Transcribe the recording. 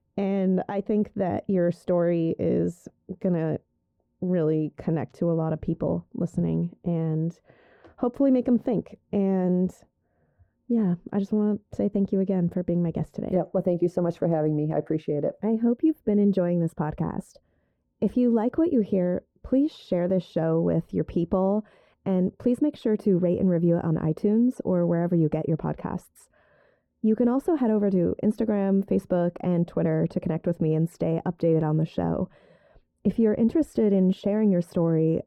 and I think that your story is going to really connect to a lot of people listening and hopefully make them think. And yeah, I just want to say thank you again for being my guest today. Yeah, well, thank you so much for having me. I appreciate it. I hope you've been enjoying this podcast. If you like what you hear, Please share this show with your people and please make sure to rate and review it on iTunes or wherever you get your podcasts. You can also head over to Instagram, Facebook, and Twitter to connect with me and stay updated on the show. If you're interested in sharing your story